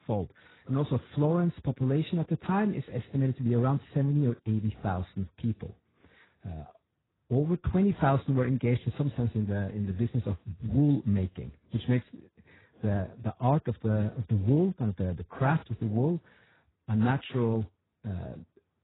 And also, Florence population at the time is estimated to be around 70 or 80,000 people. Uh, over 20,000 were engaged in some sense in the, in the business of wool making, which makes the, the art of the, of the wool, kind of the, the craft of the wool, a natural,